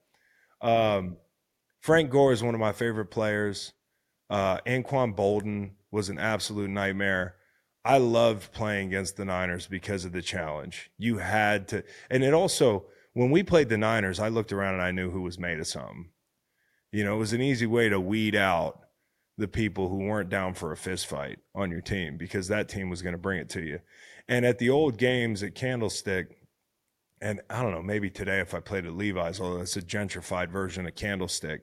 Um, Frank Gore is one of my favorite players. Uh, Anquan Bolden was an absolute nightmare. I loved playing against the Niners because of the challenge. You had to. And it also, when we played the Niners, I looked around and I knew who was made of something. You know, it was an easy way to weed out. The people who weren't down for a fist fight on your team, because that team was going to bring it to you. And at the old games at Candlestick, and I don't know, maybe today if I played at Levi's, although it's a gentrified version of Candlestick,